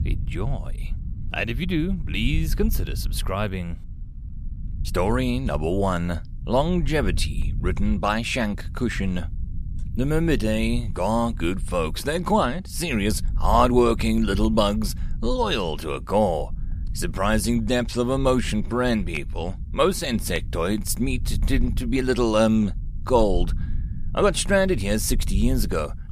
enjoy. And if you do, please consider subscribing. Story number one Longevity, written by Shank Cushion. The Mimidae are good folks. They're quiet, serious, hard working little bugs, loyal to a core. Surprising depth of emotion for end people. Most insectoids meet to t- be a little, um, gold. I got stranded here sixty years ago.